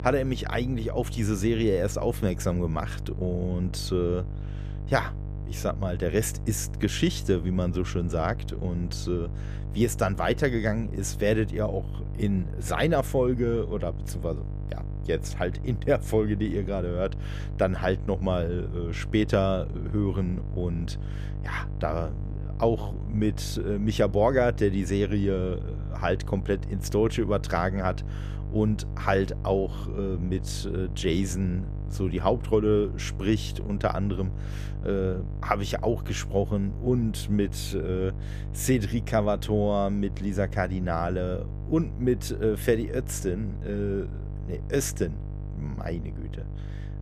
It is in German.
hat er mich eigentlich auf diese Serie erst aufmerksam gemacht. Und äh, ja, ich sag mal, der Rest ist Geschichte, wie man so schön sagt. Und äh, wie es dann weitergegangen ist, werdet ihr auch in seiner Folge oder beziehungsweise. Ja, jetzt halt in der Folge, die ihr gerade hört, dann halt noch mal äh, später hören und ja da auch mit äh, Micha Borgert, der die Serie halt komplett ins Deutsche übertragen hat. Und halt auch äh, mit Jason so die Hauptrolle spricht, unter anderem äh, habe ich ja auch gesprochen. Und mit äh, Cedric Cavator, mit Lisa Cardinale und mit äh, Freddy äh, nee, Östen, Nee, meine Güte.